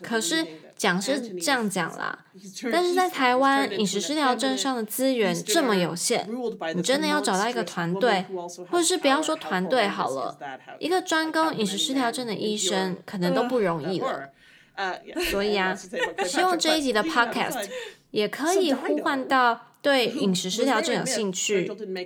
可是讲是这样讲啦，但是在台湾饮食失调症上的资源这么有限，你真的要找到一个团队，或是不要说团队好了。一个专攻饮食失调症的医生可能都不容易了，所以啊，希望这一集的 Podcast 也可以呼唤到对饮食失调症有兴趣